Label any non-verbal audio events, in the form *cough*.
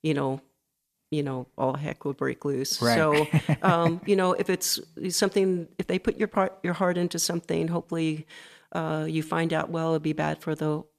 you know you know all heck will break loose right. so um, *laughs* you know if it's something if they put your part your heart into something hopefully uh, you find out well it'd be bad for the